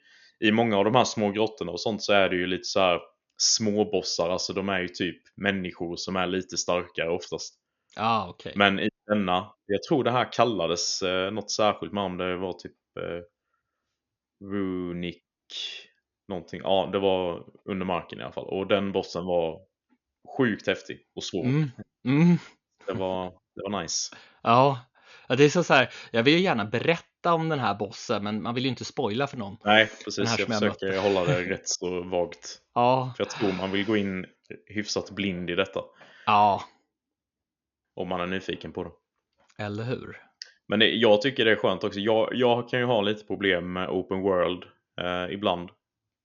I många av de här små grottorna och sånt så är det ju lite så såhär småbossar, alltså de är ju typ människor som är lite starkare oftast. Ah, okay. Men i denna, jag tror det här kallades eh, något särskilt med om det var typ eh, runik, någonting, ja det var under marken i alla fall. Och den bossen var sjukt häftig och svår. Mm. Mm. Det, var, det var nice. Ja, ah. Det är så så här, jag vill ju gärna berätta om den här bossen, men man vill ju inte spoila för någon. Nej, precis. Jag, jag försöker mötte. hålla det rätt så vagt. ja. För jag tror man vill gå in hyfsat blind i detta. Ja. Om man är nyfiken på det. Eller hur? Men det, jag tycker det är skönt också. Jag, jag kan ju ha lite problem med open world eh, ibland.